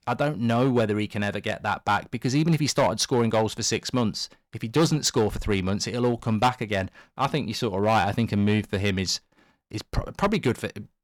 I don't know whether he can ever get that back because even if he started scoring goals for six months, if he doesn't score for three months, it'll all come back again. I think you're sort of right. I think a move for him is, is pro- probably good for